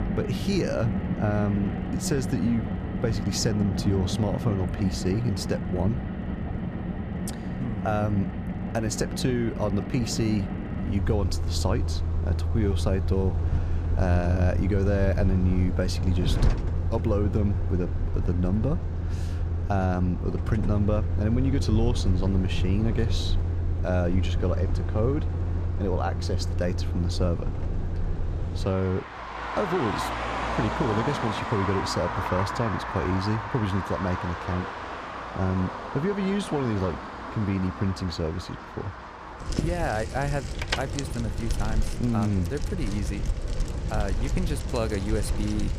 but here, um, it says that you basically send them to your smartphone or pc in step one. Hmm. Um, and in step two, on the pc, you go onto the site, uh, Tokuyo Saito, site, uh, or you go there and then you basically just upload them with a, the a number, um, with the print number. and then when you go to lawsons on the machine, i guess uh, you just got to enter code. And it will access the data from the server. So overall, it's pretty cool. I guess once you've probably got it set up the first time, it's quite easy. You probably just need to like make an account. Um, have you ever used one of these like convenient printing services before? Yeah, I, I have. I've used them a few times. Mm. Um, they're pretty easy. Uh, you can just plug a USB